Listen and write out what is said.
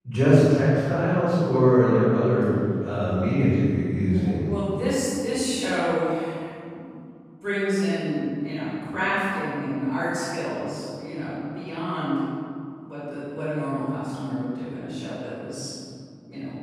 just textiles or are there other uh mediums that you're using well this this show brings in you know crafting and art skills you know beyond what the what a normal costumer would do in a show that was you know